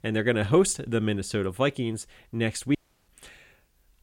and they're going to host the minnesota vikings next weekend